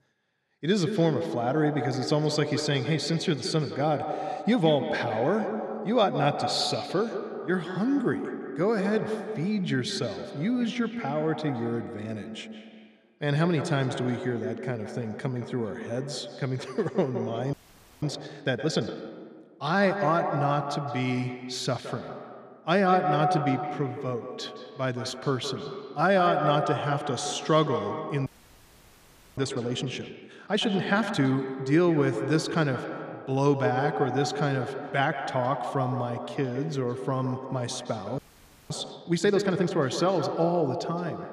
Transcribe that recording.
It is a form of flattery because it's almost like he's saying, Hey, since you're the Son of God, you have all power. You ought not to suffer. You're hungry. Go ahead, feed yourself. Use your power to your advantage. And how many times do we hear that kind of thing coming through our heads, coming through our own minds that, listen, I ought not to be suffering. I ought not to be provoked by this person. I ought not to have to struggle in this relationship. I shouldn't have to deal with this kind of blowback or this kind of backtalk from my kids or from my spouse. We say those kind of things to ourselves all the time.